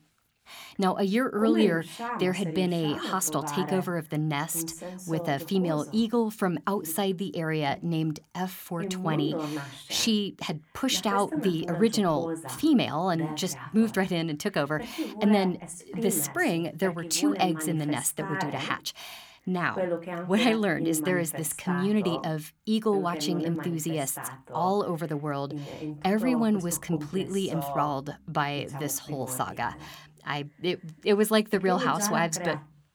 Now, a year earlier, there had been a hostile takeover of the nest with a female eagle from outside the area named F 420 she had pushed out the original female and just moved right in and took over and then this spring there were two eggs in the nest that were due to hatch now what i learned is there is this community of eagle watching enthusiasts all over the world everyone was completely enthralled by this whole saga i it, it was like the real housewives but